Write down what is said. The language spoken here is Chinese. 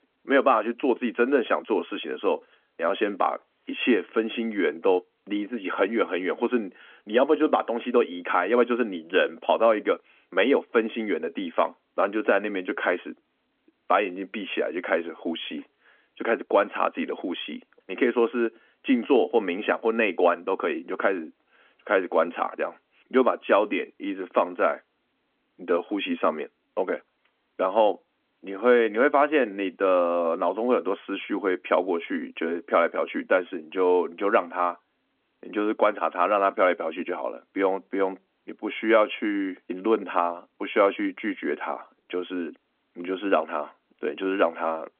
没有办法去做自己真正想做的事情的时候，你要先把一切分心源都离自己很远很远，或是你要不就是把东西都移开，要不就是你人跑到一个没有分心源的地方，然后你就在那边就开始把眼睛闭起来，就开始呼吸，就开始观察自己的呼吸。你可以说是静坐或冥想或内观都可以，你就开始就开始观察，这样你就把焦点一直放在你的呼吸上面。OK，然后。你会你会发现你的脑中会很多思绪会飘过去，就是飘来飘去，但是你就你就让它，你就是观察它，让它飘来飘去就好了，不用不用，你不需要去评论它，不需要去拒绝它，就是你就是让它，对，就是让它